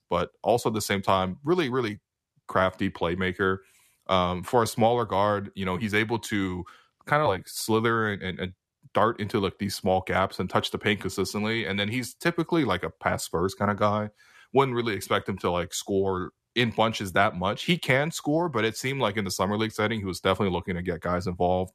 but also at the same time, really, really crafty playmaker. Um, for a smaller guard, you know, he's able to kind of oh. like slither and, and dart into like these small gaps and touch the paint consistently. And then he's typically like a pass first kind of guy. Wouldn't really expect him to like score. In bunches, that much. He can score, but it seemed like in the summer league setting, he was definitely looking to get guys